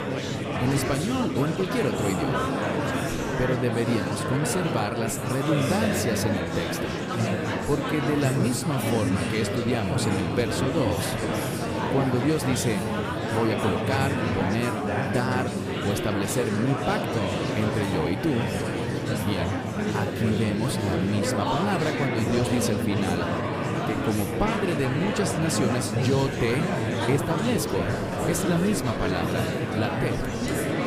en español o en cualquier otro idioma. Pero deberíamos conservar las redundancias en el texto, porque de la misma forma que estudiamos en el verso 2, cuando Dios dice, voy a colocar, poner, dar o establecer mi pacto entre yo y tú, bien, Aquí vemos la misma palabra cuando Dios dice al final, que como padre de muchas naciones yo te establezco. Es la misma palabra, la TET,